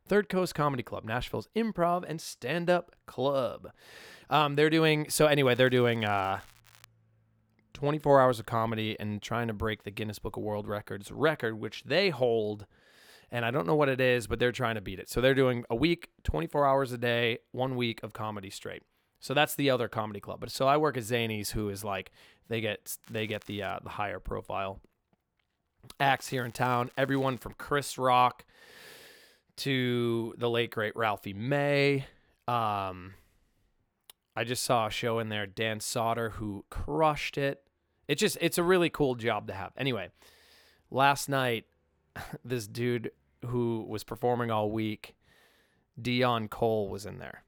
Third Coast Comedy Club, Nashville's improv and stand-up club. Um, they're doing so anyway. They're doing uh, twenty-four hours of comedy and trying to break the Guinness Book of World Records record, which they hold. And I don't know what it is, but they're trying to beat it. So they're doing a week, twenty-four hours a day, one week of comedy straight. So that's the other comedy club. But so I work at Zany's who is like they get they get the uh, the higher profile acts here in town. Everyone from Chris Rock to the late great Ralphie May. Um, I just saw a show in there, Dan Sauter, who crushed it. It's just it's a really cool job to have. Anyway, last night, this dude who was performing all week, Dion Cole was in there.